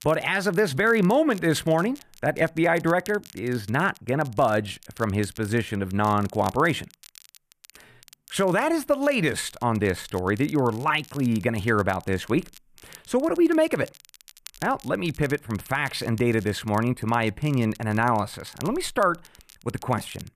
But as of this very moment this morning, that FBI director is not going to budge from his position of non cooperation. So, that is the latest on this story that you're likely going to hear about this week. So, what are we to make of it? Well, let me pivot from facts and data this morning to my opinion and analysis. And let me start with the question